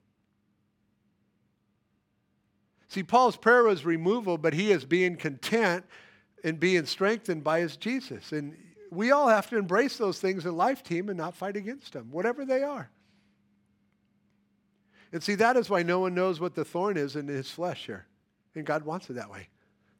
See, Paul's prayer was removal, but he is being content. And being strengthened by his Jesus. And we all have to embrace those things in life, team, and not fight against them, whatever they are. And see, that is why no one knows what the thorn is in his flesh here. And God wants it that way